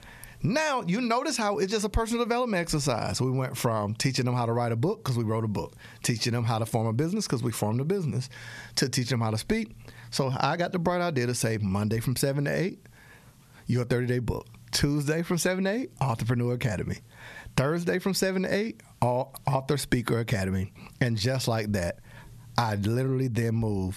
Now, you notice how it's just a personal development exercise. We went from teaching them how to write a book because we wrote a book teaching them how to form a business because we formed a business to teach them how to speak so i got the bright idea to say monday from 7 to 8 your 30 day book tuesday from 7 to 8 entrepreneur academy thursday from 7 to 8 author speaker academy and just like that i literally then